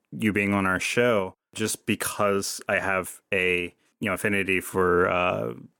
you being on our show, just because I have a you know affinity for